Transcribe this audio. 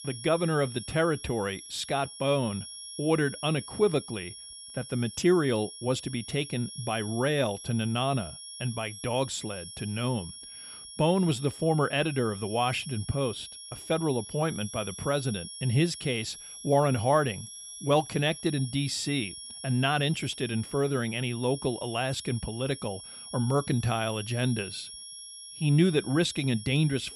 the governor of the territory, Scott Bone, ordered unequivocally. That the material was to be taken by rail to Nenana and by dog sled to Nome. Bone was the former editor of the Washington Post, a federal appointment by the president, in his case Warren Harding, well connected in D.C., and not interested in furthering any local Alaskan political or mercantile agendas. He knew that risking a dangerous